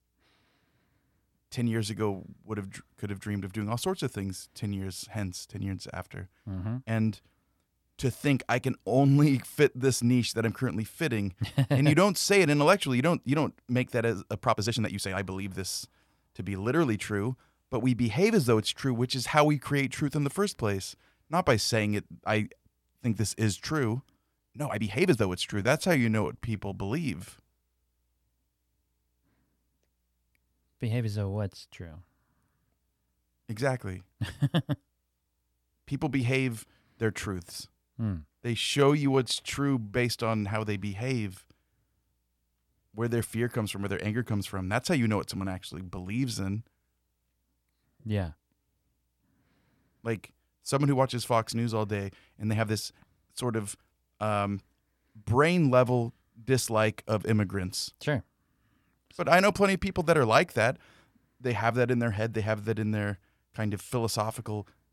Ten years ago, would have could have dreamed of doing all sorts of things. Ten years hence, ten years after, mm-hmm. and to think I can only fit this niche that I'm currently fitting. And you don't say it intellectually. You don't you don't make that as a proposition that you say I believe this to be literally true. But we behave as though it's true, which is how we create truth in the first place. Not by saying it. I think this is true. No, I behave as though it's true. That's how you know what people believe. behave as so though what's true exactly people behave their truths hmm. they show you what's true based on how they behave where their fear comes from where their anger comes from that's how you know what someone actually believes in yeah like someone who watches fox news all day and they have this sort of um, brain level dislike of immigrants sure but i know plenty of people that are like that they have that in their head they have that in their kind of philosophical